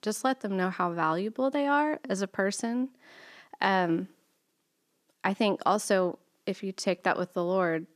just let them know how valuable they are as a person. Um, I think also if you take that with the Lord,